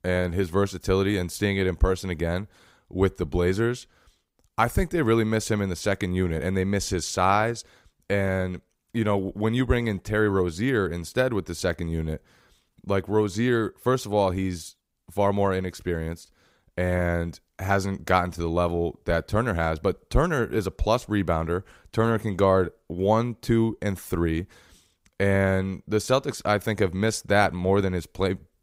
and his versatility and seeing it in person again with the blazers i think they really miss him in the second unit and they miss his size and you know when you bring in terry rozier instead with the second unit like rozier first of all he's far more inexperienced and hasn't gotten to the level that turner has but turner is a plus rebounder turner can guard one two and three and the celtics i think have missed that more than his play